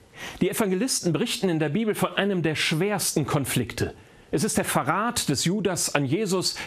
Die Evangelisten berichten in der Bibel von einem der schwersten Konflikte. Es ist der Verrat des Judas an Jesus,